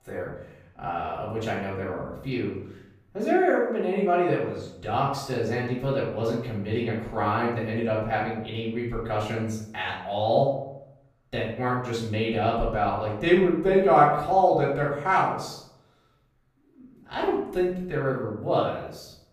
there, uh, of which I know there are a few, has there ever been anybody that was doxxed as Antifa that wasn't committing a crime that ended up having any repercussions at all? that weren't just made up about like they were they got called at their house i don't think that there ever was